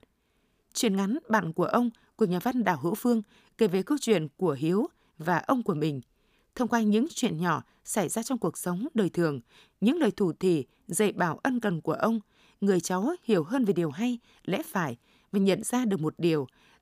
Truyền ngắn bạn của ông, của nhà văn Đào Hữu Phương kể về câu chuyện của Hiếu và ông của mình. Thông qua những chuyện nhỏ xảy ra trong cuộc sống đời thường, những lời thủ thỉ dạy bảo ân cần của ông, người cháu hiểu hơn về điều hay, lẽ phải và nhận ra được một điều,